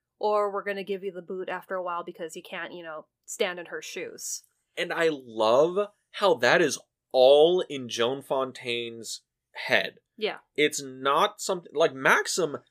or we're going to give you the boot after a while because you can't, you know, stand in her shoes. And I love how that is all in Joan Fontaine's head. Yeah. It's not something like Maxim